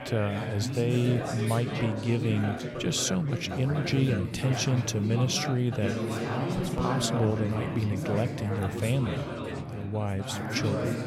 uh, as they might be giving just so much energy and attention to ministry that it's possible they might be neglecting their family their wives their children.